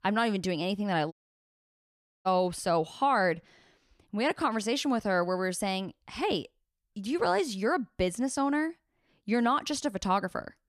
I'm not even doing anything that I love so, so hard. And we had a conversation with her where we were saying, Hey, do you realize you're a business owner? You're not just a photographer.